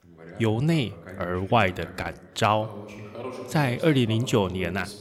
，由内而外的感召。在二零零九年呐、啊